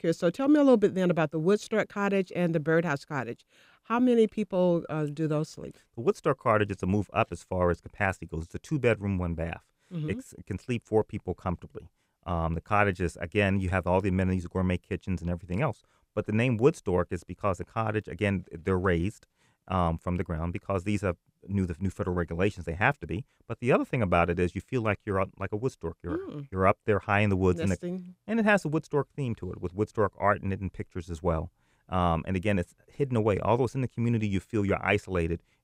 here. So tell me a little bit then about the Woodstock Cottage and the Birdhouse Cottage. How many people uh, do those sleep? The Woodstock Cottage is a move up as far as capacity goes. It's a two bedroom, one bath. Mm-hmm. It's, it can sleep four people comfortably. Um, the cottages, again, you have all the amenities, gourmet kitchens, and everything else. But the name woodstork is because the cottage, again, they're raised um, from the ground because these are new the new federal regulations. They have to be. But the other thing about it is, you feel like you're up, like a woodstork. You're mm. you're up there high in the woods, and it, and it has a woodstork theme to it with woodstork art in it and pictures as well. Um, and again, it's hidden away. Although it's in the community, you feel you're isolated